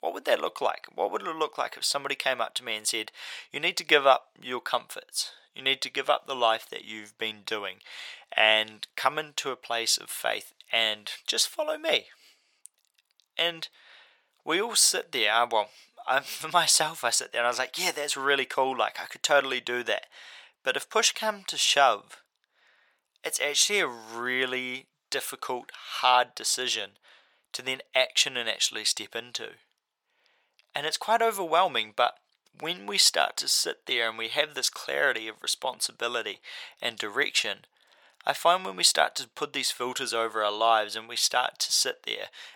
what would that look like what would it look like if somebody came up to me and said you need to give up your comforts you need to give up the life that you've been doing and come into a place of faith and just follow me and we all sit there well for I, myself i sit there and i was like yeah that's really cool like i could totally do that but if push come to shove it's actually a really difficult hard decision to then action and actually step into and it's quite overwhelming but when we start to sit there and we have this clarity of responsibility and direction, I find when we start to put these filters over our lives and we start to sit there